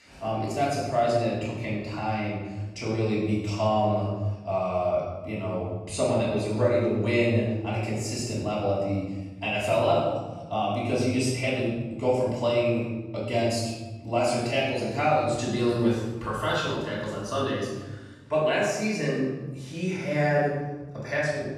um, it's not surprising that it took him time to really become, uh, you know, someone that was ready to win on a consistent level at the NFL level uh, because he just had to go from playing against lesser tackles in college to dealing with professional tackles on Sundays. But last season he had a pass